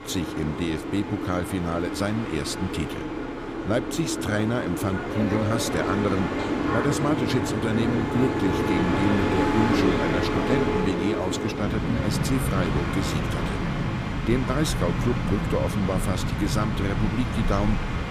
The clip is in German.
im DFB-Pokalfinale seinen ersten Titel. Leipzigs Trainer empfand puren Hass der anderen, weil das Marteschitz-Unternehmen glücklich gegen den mit der Unschuld einer Studenten-WG ausgestatteten SC Freiburg gesiegt hatte. Dem Breisgau-Club drückte offenbar fast die gesamte Republik die Daumen